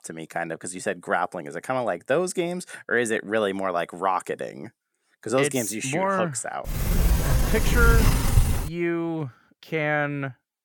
to me kind of because you said grappling is it kind of like those games or is it really more like rocketing? Cuz those it's games you shoot hooks out. Picture you can